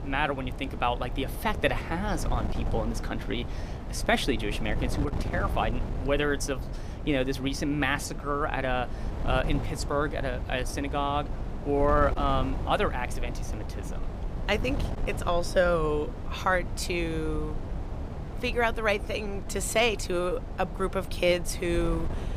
matter when you think about like the effect that it has on people in this country, especially Jewish Americans who were terrified. Whether it's of you know this recent massacre at a uh, in Pittsburgh at a, a synagogue or um, other acts of anti-Semitism, I think it's also hard to figure out the right thing to say to a group of kids who